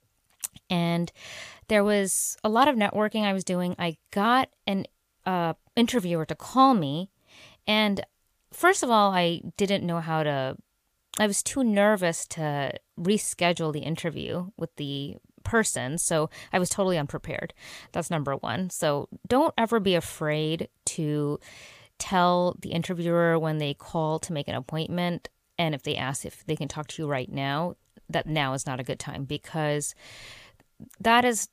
And there was a lot of networking I was doing. I got an uh, interviewer to call me. And first of all, I didn't know how to. I was too nervous to reschedule the interview with the person. So I was totally unprepared. That's number one. So don't ever be afraid to tell the interviewer when they call to make an appointment. And if they ask if they can talk to you right now, that now is not a good time because that is